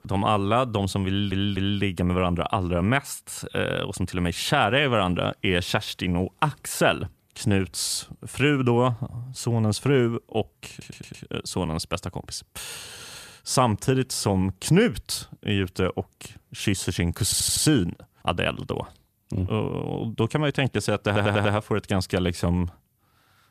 de alla, de som vill ligga med varandra allra mest och som till och med är kära i varandra, är Kerstin och Axel. Knuts fru, då, sonens fru och sonens bästa kompis. Samtidigt som Knut är ute och kysser sin kusin Adele. Då, mm. och då kan man ju tänka sig att det här får ett ganska... Liksom,